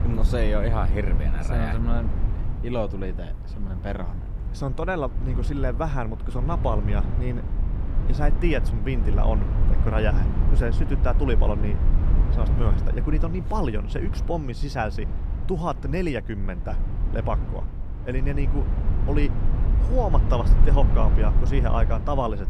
No se ei ole ihan hirveänä räjähettä. Se on semmoinen, ilo tuli itse, semmoinen perhonen. Se on todella niin kuin, silleen vähän, mutta kun se on napalmia, niin... Ja sä et tiedä, että sun vintillä on teikö Kun se sytyttää tulipalon, niin sä myöhäistä. Ja kun niitä on niin paljon, se yksi pommi sisälsi 1040 lepakkoa. Eli ne niinku oli huomattavasti tehokkaampia kuin siihen aikaan